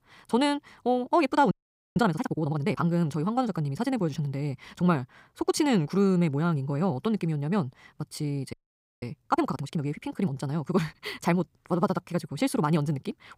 저는 어, 어 예쁘다 운전하면서 살짝 보고 넘어갔는데 방금 저희 황관우 작가님이 사진을 보여주셨는데 정말 속구치는 구름의 모양인 거예요. 어떤 느낌이었냐면 마치 이제 카페모카 같은 거 시키면 위에 휘핑크림 얹잖아요. 그거를 잘못 바다바다닥 해가지고 실수로 많이 얹은 느낌?